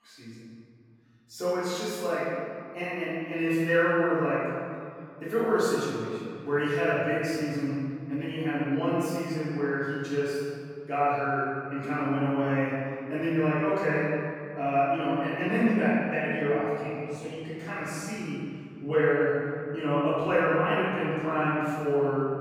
season, so it's just like, and and and if there were like, if it were a situation where he had a big season and then he had one season where he just got hurt and kind of went away, and then you're like, okay, uh, you know, and, and then that that year off came, so you could kind of see where you know a player might have been primed for